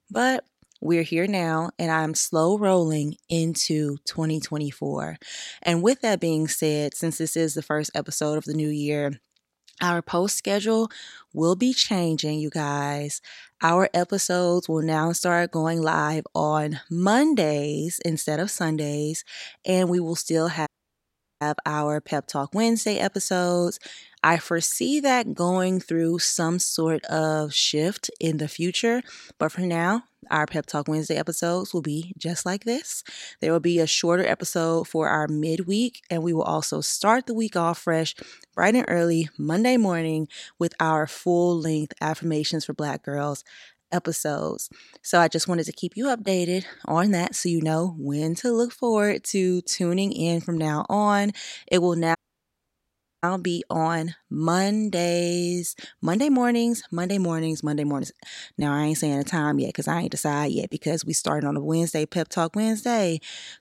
But we're here now, and I'm slow rolling into 2024. And with that being said, since this is the first episode of the new year, our post schedule will be changing, you guys. Our episodes will now start going live on Mondays instead of Sundays, and we will still have our Pep Talk Wednesday episodes. I foresee that going through some sort of shift in the future, but for now, our Pep Talk Wednesday episodes will be just like this. There will be a shorter episode for our midweek, and we will also start the week off fresh, bright and early Monday morning, with our full length affirmations for Black girls episodes so I just wanted to keep you updated on that so you know when to look forward to tuning in from now on it will now be on Mondays Monday mornings Monday mornings Monday mornings now I ain't saying a time yet because I ain't decided yet because we started on a Wednesday pep talk Wednesday